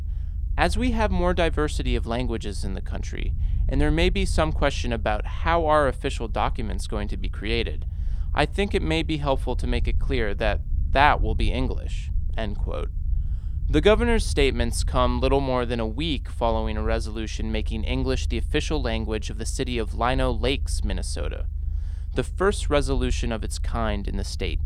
as we have more diversity of languages in the country and there may be some question about how our official documents going to be created, I think it may be helpful to make it clear that that will be English." End quote. The governor's statements come little more than a week following a resolution making English the official language of the city of Lino Lakes, Minnesota, the first resolution of its kind in the state.